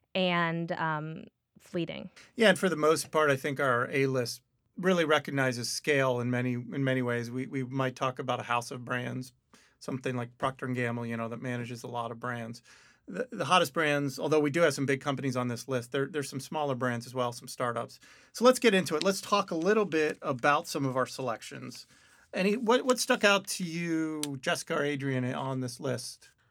and um, fleeting. Yeah, and for the most part, I think our A list. Really recognizes scale in many in many ways. We we might talk about a house of brands, something like Procter and Gamble, you know, that manages a lot of brands. The, the hottest brands, although we do have some big companies on this list, there, there's some smaller brands as well, some startups. So let's get into it. Let's talk a little bit about some of our selections. Any what what stuck out to you, Jessica or Adrian, on this list?